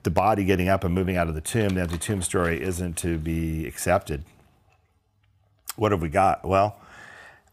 the body getting up and moving out of the tomb the empty tomb story isn't to be accepted what have we got well